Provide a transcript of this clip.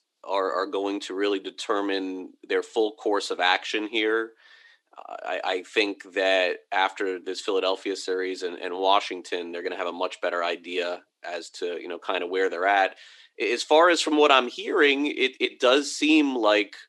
are are going to really determine their full course of action here. I, I think that after this Philadelphia series and, and Washington, they're going to have a much better idea as to you know kind of where they're at. As far as from what I'm hearing, it, it does seem like